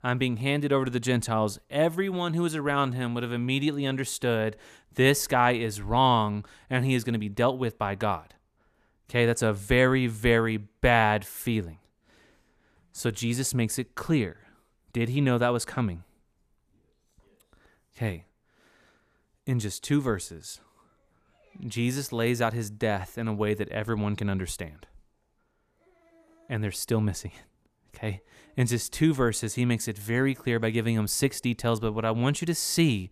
i'm being handed over to the gentiles everyone who was around him would have immediately understood this guy is wrong and he is going to be dealt with by god okay that's a very very bad feeling so jesus makes it clear did he know that was coming okay in just two verses Jesus lays out his death in a way that everyone can understand. And they're still missing it. Okay? In just two verses, he makes it very clear by giving them six details. But what I want you to see